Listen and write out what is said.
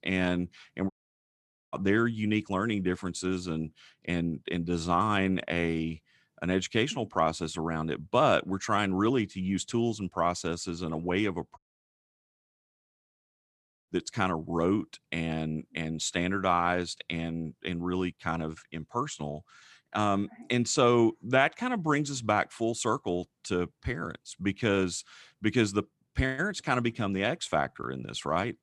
and and we're out their unique learning differences and and and design a an educational process around it but we're trying really to use tools and processes and a way of approaching That's kind of rote and and standardized and and really kind of impersonal, Um, and so that kind of brings us back full circle to parents because because the parents kind of become the x factor in this right